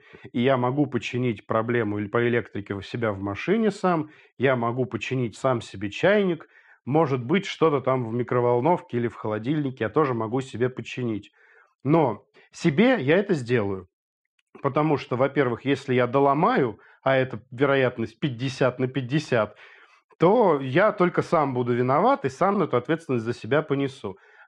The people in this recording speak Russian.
и я могу починить проблему или по электрике в себя в машине сам, я могу починить сам себе чайник, может быть, что-то там в микроволновке или в холодильнике, я тоже могу себе починить. Но себе я это сделаю, потому что, во-первых, если я доломаю, а это вероятность 50 на 50, то я только сам буду виноват и сам эту ответственность за себя понесу.